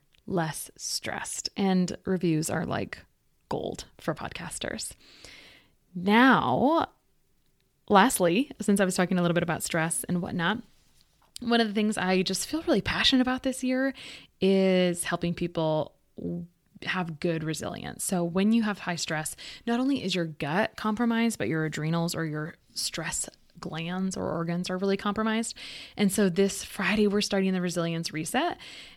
less stressed. And reviews are like gold for podcasters. Now, lastly, since I was talking a little bit about stress and whatnot, one of the things I just feel really passionate about this year is helping people. Have good resilience. So, when you have high stress, not only is your gut compromised, but your adrenals or your stress glands or organs are really compromised. And so, this Friday, we're starting the resilience reset.